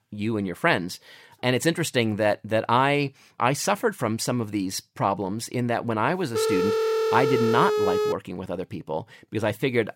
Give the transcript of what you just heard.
you and your friends. And it's interesting that, that I I suffered from some of these problems in that when I was a student, I did not like working with other people because I figured